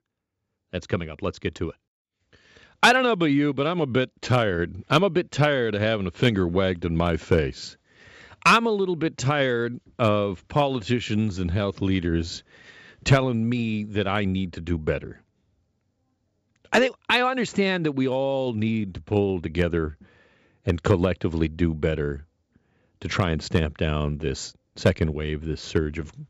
That's coming up. Let's get to it. I don't know about you, but I'm a bit tired. I'm a bit tired of having a finger wagged in my face. I'm a little bit tired of politicians and health leaders telling me that I need to do better. I think I understand that we all need to pull together and collectively do better to try and stamp down this second wave, this surge of